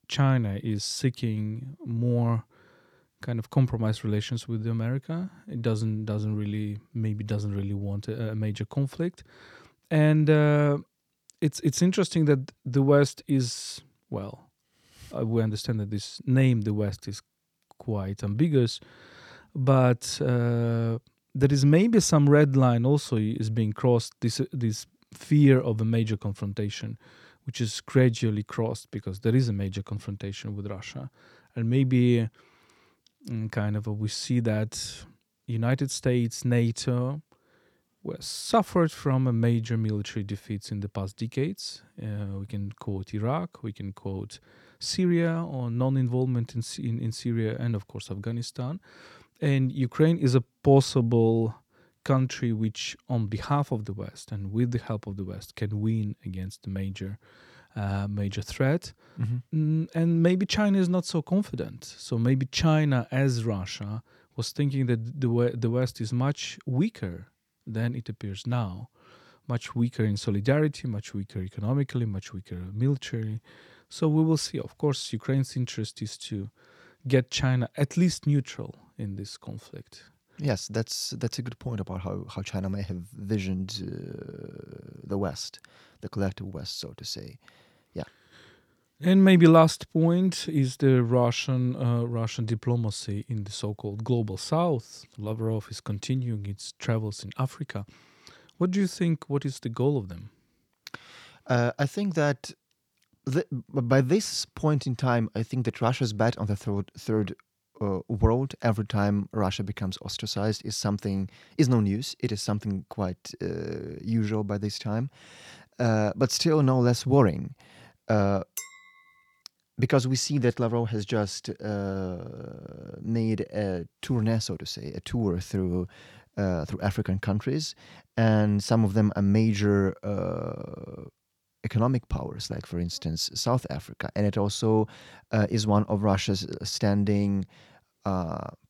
China is seeking more kind of compromise relations with the America. It doesn't, doesn't really, maybe doesn't really want a, a major conflict. And uh, it's, it's interesting that the West is, well, we understand that this name, the West, is quite ambiguous, but uh, there is maybe some red line also is being crossed. This this fear of a major confrontation, which is gradually crossed because there is a major confrontation with Russia, and maybe kind of a, we see that United States, NATO we suffered from a major military defeats in the past decades uh, we can quote iraq we can quote syria or non-involvement in, in in syria and of course afghanistan and ukraine is a possible country which on behalf of the west and with the help of the west can win against the major uh, major threat mm-hmm. mm, and maybe china is not so confident so maybe china as russia was thinking that the, the west is much weaker than it appears now, much weaker in solidarity, much weaker economically, much weaker militarily. So we will see. Of course, Ukraine's interest is to get China at least neutral in this conflict. Yes, that's that's a good point about how how China may have visioned uh, the West, the collective West, so to say. And maybe last point is the Russian uh, Russian diplomacy in the so called global south. Lavrov is continuing its travels in Africa. What do you think? What is the goal of them? Uh, I think that the, by this point in time, I think that Russia's bet on the third, third uh, world every time Russia becomes ostracized is something, is no news. It is something quite uh, usual by this time, uh, but still no less worrying. Uh, because we see that Lavrov has just uh, made a tour, so to say, a tour through uh, through African countries, and some of them are major uh, economic powers, like, for instance, South Africa, and it also uh, is one of Russia's standing uh,